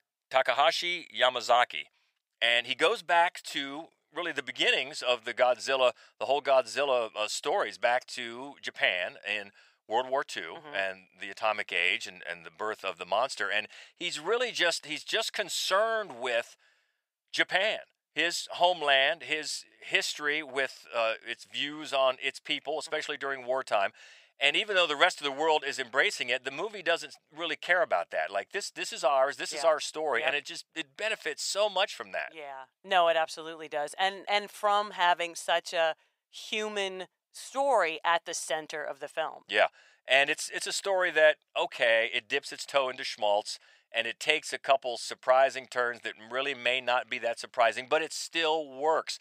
Takahashi Yamazaki, and he goes back to really the beginnings of the godzilla the whole godzilla uh, stories back to japan in world war ii mm-hmm. and the atomic age and, and the birth of the monster and he's really just he's just concerned with japan his homeland his history with uh, its views on its people especially during wartime and even though the rest of the world is embracing it the movie doesn't really care about that like this this is ours this yeah. is our story yeah. and it just it benefits so much from that yeah no it absolutely does and and from having such a human story at the center of the film yeah and it's it's a story that okay it dips its toe into schmaltz and it takes a couple surprising turns that really may not be that surprising, but it still works.